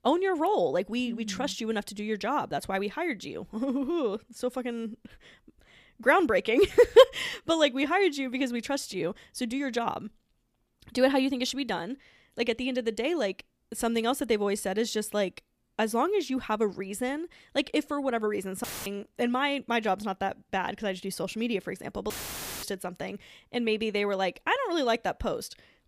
own your role. Like we we mm. trust you enough to do your job. That's why we hired you. so fucking groundbreaking. but like we hired you because we trust you. So do your job. Do it how you think it should be done. Like at the end of the day, like something else that they've always said is just like as long as you have a reason like if for whatever reason something and my my job's not that bad because i just do social media for example but posted something and maybe they were like i don't really like that post